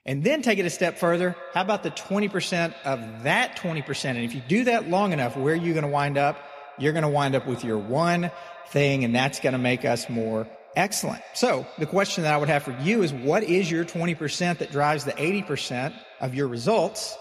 And then take it a step further, how about the 20% of that 20%? And if you do that long enough, where are you going to wind up? You're going to wind up with your one thing and that's going to make us more excellent. So, the question that I would have for you is what is your 20% that drives the 80% of your results?